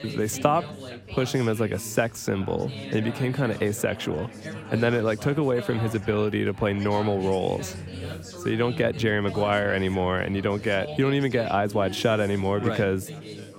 they stopped pushing him as like a sex symbol and he became kind of asexual and then it like took away from his ability to play normal roles so you don't get jerry maguire anymore and you don't get you don't even get eyes wide shut anymore because right.